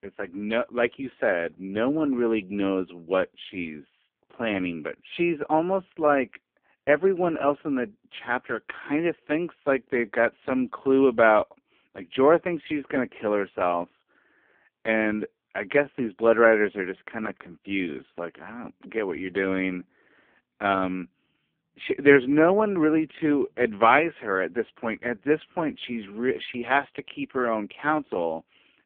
It's like no, like you said, no one really knows what she's planning. But she's almost like everyone else in the chapter. Kind of thinks like they've got some clue about. Like Jorah thinks she's gonna kill herself, and I guess these blood riders are just kind of confused. Like I don't get what you're doing. Um, she, there's no one really to advise her at this point. At this point, she's re- she has to keep her own counsel